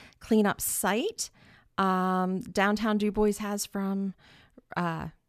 cleanup site. Um, downtown Dubois has from uh,